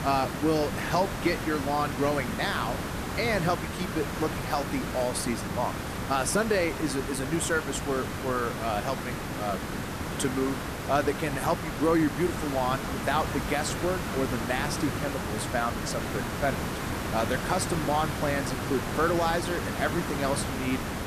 uh, will help get your lawn growing now and help you keep it looking healthy all season long. Uh, Sunday is a, is a new service we're where, uh, helping. Uh, to move uh, that can help you grow your beautiful lawn without the guesswork or the nasty chemicals found in some of their competitors. Uh, their custom lawn plans include fertilizer and everything else you need